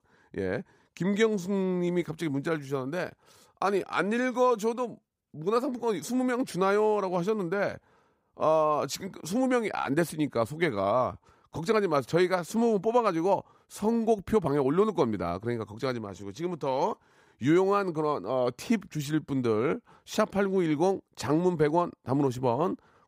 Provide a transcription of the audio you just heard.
예. 김경승님이 갑자기 문자를 주셨는데, 아니, 안 읽어줘도 문화상품권 20명 주나요? 라고 하셨는데, 어, 지금 20명이 안 됐으니까, 소개가. 걱정하지 마세요. 저희가 20분 뽑아가지고, 성곡표 방에 올려놓을 겁니다. 그러니까 걱정하지 마시고. 지금부터 유용한 그런, 어, 팁 주실 분들, 샵8910, 장문 100원, 단문 50원,